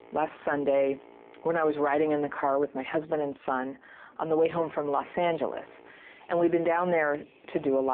last Sunday when I was riding in the car with my husband and son on the way home from Los Angeles. And we'd been down there to do a